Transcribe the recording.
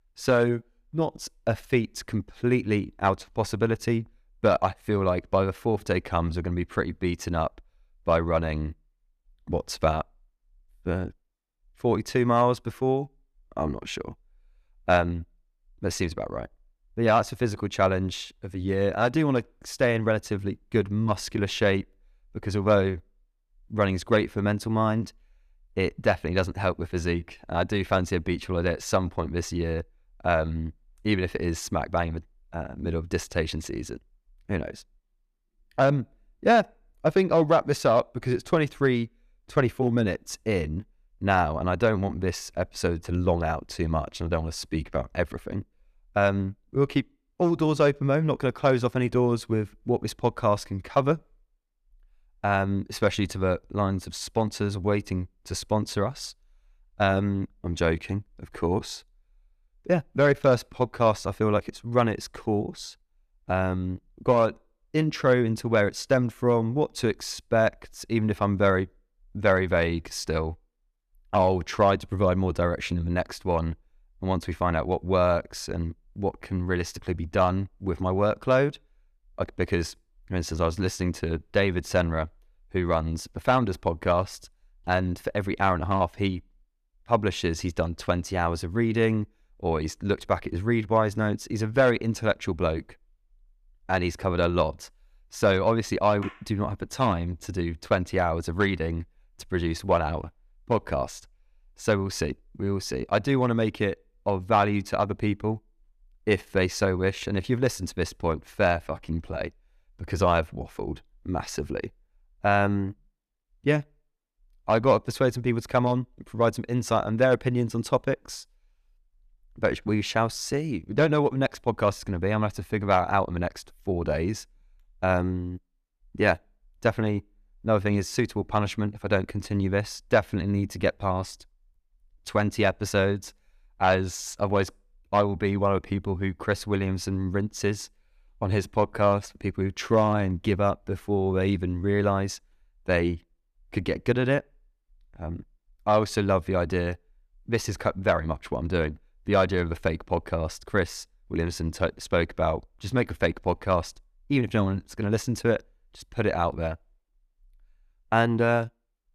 So, not a feat completely out of possibility. But I feel like by the fourth day comes, we're going to be pretty beaten up by running what's about 42 miles. Before I'm not sure, That um, seems about right. But yeah, that's a physical challenge of the year. And I do want to stay in relatively good muscular shape because although running is great for the mental mind, it definitely doesn't help with physique. And I do fancy a beach holiday at some point this year, um, even if it is smack bang in the uh, middle of dissertation season. Who knows? Um, yeah, I think I'll wrap this up because it's 23, 24 minutes in now, and I don't want this episode to long out too much, and I don't want to speak about everything. Um, we'll keep all doors open, though. I'm not going to close off any doors with what this podcast can cover, um, especially to the lines of sponsors waiting to sponsor us. Um, I'm joking, of course. But yeah, very first podcast, I feel like it's run its course. Um, got an intro into where it stemmed from, what to expect. Even if I'm very, very vague, still, I'll try to provide more direction in the next one. And once we find out what works and what can realistically be done with my workload, I, because for instance, I was listening to David Senra, who runs the Founders Podcast, and for every hour and a half he publishes, he's done 20 hours of reading or he's looked back at his Readwise notes. He's a very intellectual bloke and he's covered a lot so obviously i do not have the time to do 20 hours of reading to produce one hour podcast so we'll see we will see i do want to make it of value to other people if they so wish and if you've listened to this point fair fucking play because i've waffled massively um, yeah i got to persuade some people to come on and provide some insight and their opinions on topics but we shall see. We don't know what the next podcast is going to be. I'm going to have to figure that out in the next four days. Um, yeah, definitely. Another thing is suitable punishment if I don't continue this. Definitely need to get past 20 episodes, as otherwise, I will be one of the people who Chris Williamson rinses on his podcast, people who try and give up before they even realize they could get good at it. Um, I also love the idea. This is very much what I'm doing. The idea of a fake podcast, Chris Williamson t- spoke about. Just make a fake podcast, even if no one's going to listen to it. Just put it out there. And